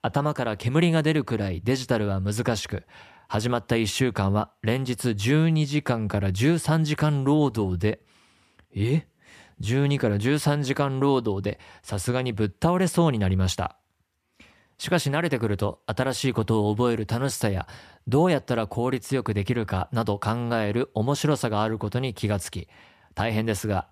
頭から煙が出るくらいデジタルは難しく始まった一週間は連日12時間から13時間労働で、え ?12 から13時間労働でさすがにぶっ倒れそうになりました。しかし慣れてくると新しいことを覚える楽しさやどうやったら効率よくできるかなど考える面白さがあることに気がつき、大変ですが